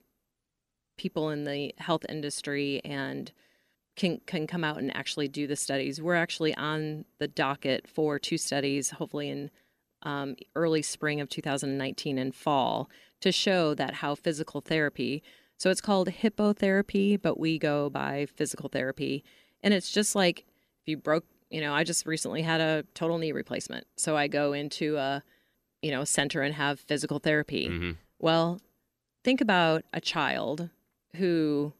people in the health industry and can can come out and actually do the studies we're actually on the docket for two studies, hopefully in um, early spring of two thousand and nineteen and fall to show that how physical therapy so it's called hippotherapy, but we go by physical therapy and it's just like if you broke you know I just recently had a total knee replacement so I go into a you know center and have physical therapy. Mm-hmm. Well, think about a child who